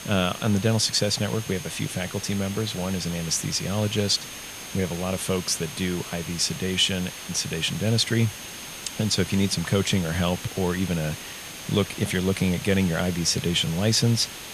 uh, on the dental success network we have a few faculty members one is an anesthesiologist we have a lot of folks that do iv sedation and sedation dentistry and so if you need some coaching or help or even a look if you're looking at getting your iv sedation license